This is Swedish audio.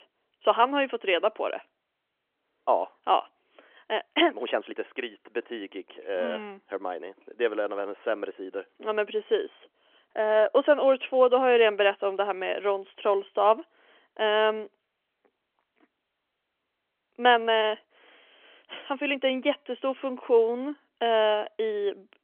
Så han har ju fått reda på det Ja Ja hon känns lite skrytbetygig, eh, mm. Hermione. Det är väl en av hennes sämre sidor. Ja men precis. Eh, och sen år två, då har jag redan berättat om det här med Rons trollstav. Eh, men eh, han fyller inte en jättestor funktion eh, i